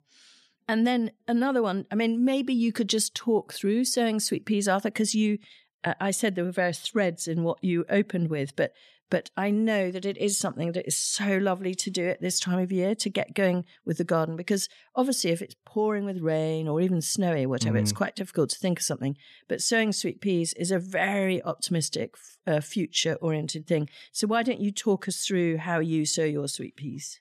and then another one i mean maybe you could just talk through sowing sweet peas arthur because you uh, i said there were various threads in what you opened with but but i know that it is something that is so lovely to do at this time of year to get going with the garden because obviously if it's pouring with rain or even snowy whatever mm. it's quite difficult to think of something but sowing sweet peas is a very optimistic uh, future oriented thing so why don't you talk us through how you sow your sweet peas